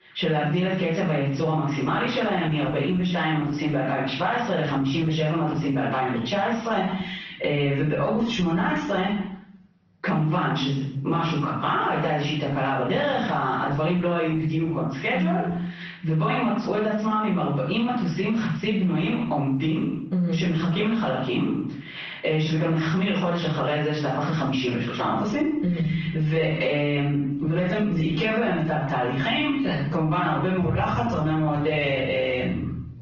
של להגדיל את קצב היצור המקסימלי שלהם, מ-42 מטוסים ב-2017 ל-57 מטוסים ב-2019, ובאוגוסט 18, כמובן שמשהו קרה, הייתה איזושהי תקלה בדרך, הדברים לא היו בדיוק on schedule, mm-hmm. ובואינג מצאו את עצמם עם 40 מטוסים חצי בנויים עומדים, mm-hmm. שמחכים לחלקים, שזה גם מחמיר חודש אחרי זה שזה הפך ל-53 מטוסים, mm-hmm. ו... ובעצם זה עיכב להם את התהליכים, כן. כמובן הרבה מאוד לחץ, הרבה מאוד אה,